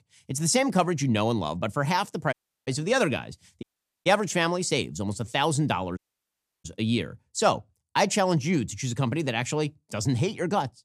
It's the same coverage you know and love, but for half the price of the other guys. The average family saves almost $1,000 a year. So, I challenge you to choose a company that actually doesn't hate your guts